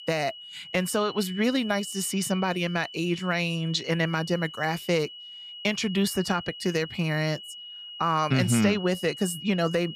that. And so it was really nice to see somebody in my age range and in my demographic introduce the topic to their parents um, mm-hmm. and stay with it because you know they